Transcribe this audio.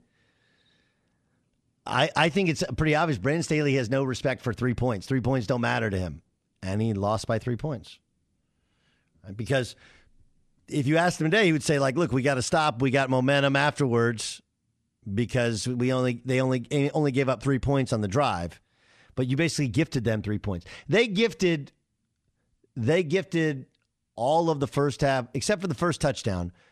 I I think it's pretty obvious. Brandon Staley has no respect for three points. Three points don't matter to him, and he lost by three points. Right? Because if you asked him today, he would say like, look, we got to stop. We got momentum afterwards because we only, they only, only gave up three points on the drive, but you basically gifted them three points. They gifted, they gifted all of the first half, except for the first touchdown,